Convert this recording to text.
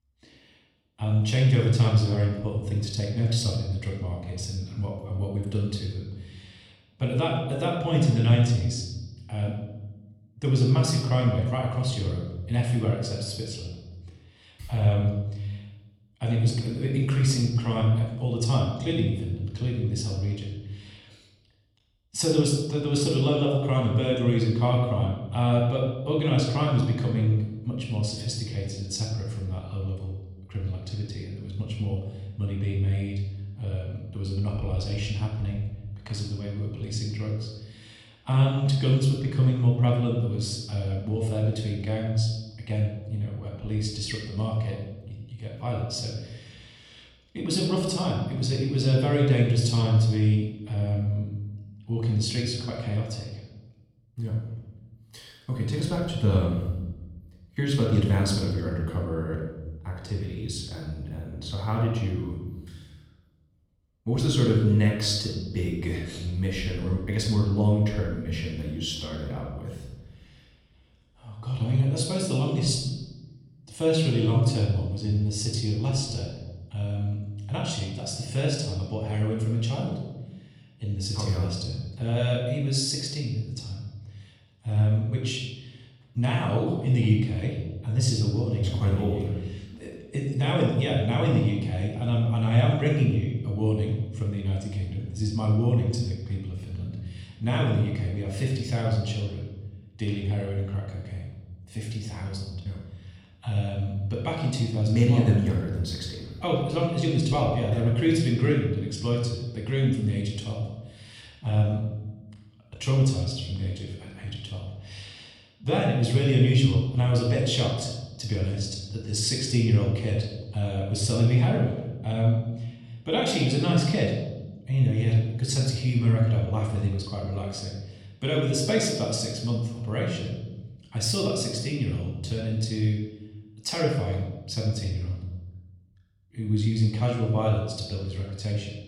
And change over time is a very important thing to take notice of in the drug markets and, and what and what we've done to them. But at that, at that point in the 90s, um, there was a massive crime wave right across Europe, in everywhere except Switzerland. Um, and it was increasing crime all the time, including in Finland, including this whole region. So there was, there was sort of low level crime and burglaries and car crime. Uh, but organized crime was becoming much more sophisticated and separate from that low level criminal activity. And there was much more money being made, um, there was a monopolization happening because of the way we were policing drugs and guns were becoming more prevalent there was uh, warfare between gangs again you know where police disrupt the market you, you get violence so it was a rough time it was a, it was a very dangerous time to be um, walking the streets it was quite chaotic yeah okay take us back to the curious about the advancement of your undercover activities and and so how did you what was the sort of next big mission, or I guess more long term mission that you started out with? Oh, God. I mean, I suppose the longest, the first really long term one was in the city of Leicester. Um, and actually, that's the first time I bought heroin from a child in the city How of young. Leicester. Uh, he was 16 at the time, um, which now in the UK, and this is a warning, it's I'm quite old. You, it, it, now, in the, yeah, now in the UK, and, I'm, and I am bringing you a warning from the United Kingdom. This is my warning to the people of Finland. Now in the UK, we have 50,000 children dealing heroin and crack cocaine. 50,000. Yeah. Um, but back in 2000. Many of them younger than 16. Oh, as, long, as young as 12. Yeah, they're yeah. recruited and groomed and exploited. They're groomed from the age of 12, um, traumatized from the age of, age of 12. Then it was really unusual, and I was a bit shocked to be honest, that this 16-year-old kid uh, was selling me heroin. Um, but actually, he was a nice kid. And, you know, he had a good sense of humour. I could have a laugh with him. It was quite relaxing. But over the space of that six-month operation, I saw that 16-year-old turn into a terrifying 17-year-old who was using casual violence to build his reputation.